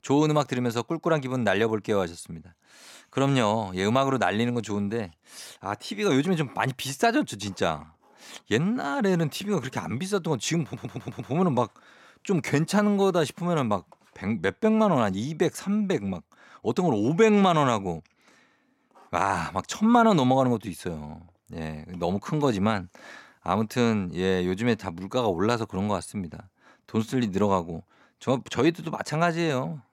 좋은 음악 들으면서 꿀꿀한 기분 날려볼게요 하셨습니다. 그럼요. 예, 음악으로 날리는 건 좋은데, 아, TV가 요즘에 좀 많이 비싸졌죠, 진짜. 옛날에는 TV가 그렇게 안 비쌌던 건 지금 보면은 막좀 괜찮은 거다 싶으면은 막 몇백만원, 한 200, 300, 막 어떤 걸 500만원 하고 와, 아, 막 천만원 넘어가는 것도 있어요. 예, 너무 큰 거지만 아무튼 예, 요즘에 다 물가가 올라서 그런 것 같습니다. 돈쓸 일이 늘어가고 저 저희들도 마찬가지예요.